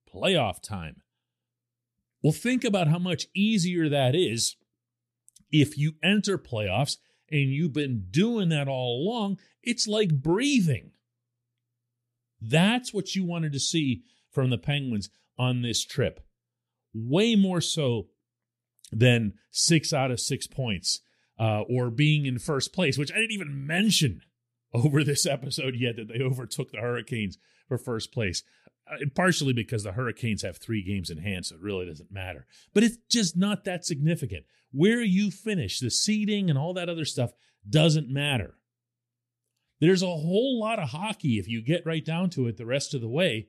playoff time well think about how much easier that is if you enter playoffs and you've been doing that all along it's like breathing that's what you wanted to see from the penguins on this trip Way more so than six out of six points uh, or being in first place, which I didn't even mention over this episode yet that they overtook the Hurricanes for first place, uh, partially because the Hurricanes have three games in hand, so it really doesn't matter. But it's just not that significant. Where you finish, the seeding and all that other stuff doesn't matter. There's a whole lot of hockey if you get right down to it the rest of the way.